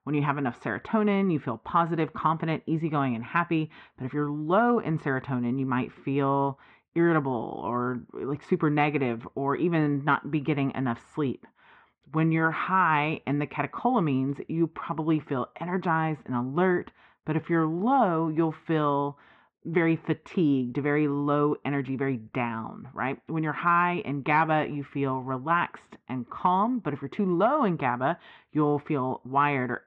When you have enough serotonin, you feel positive, confident, easygoing, and happy. But if you're low in serotonin, you might feel irritable or like super negative or even not be getting enough sleep. When you're high in the catecholamines, you probably feel energized and alert. But if you're low, you'll feel very fatigued, very low energy, very down, right? When you're high in GABA, you feel relaxed and calm. But if you're too low in GABA, you'll feel wired or